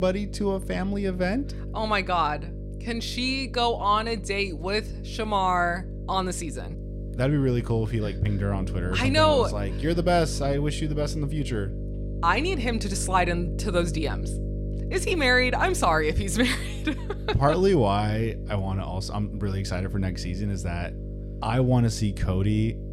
to a family event? Oh my god! Can she go on a date with Shamar on the season? That'd be really cool if he like pinged her on Twitter. Or I know, like, "You're the best. I wish you the best in the future." I need him to just slide into those DMs. Is he married? I'm sorry if he's married. Partly why I want to also, I'm really excited for next season is that I want to see Cody